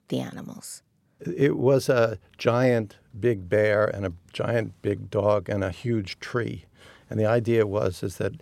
the animals? It was a giant big bear and a giant big dog and a huge tree. And the idea was is that